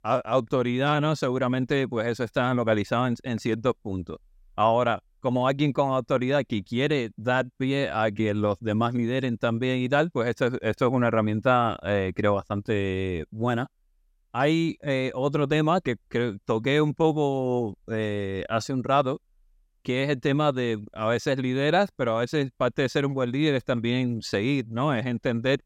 a, autoridad, ¿no? Seguramente, pues eso está localizado en, en ciertos puntos. Ahora, como alguien con autoridad que quiere dar pie a que los demás lideren también y tal, pues esto, esto es una herramienta, eh, creo, bastante buena. Hay eh, otro tema que, que toqué un poco eh, hace un rato. Que es el tema de a veces lideras, pero a veces parte de ser un buen líder es también seguir, ¿no? Es entender